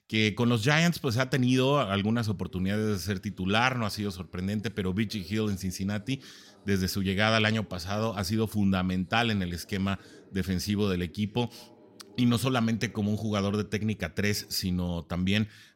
Que con los Giants, pues ha tenido algunas oportunidades de ser titular, no ha sido sorprendente, pero Beachy Hill en Cincinnati, desde su llegada el año pasado, ha sido fundamental en el esquema defensivo del equipo. Y no solamente como un jugador de técnica 3, sino también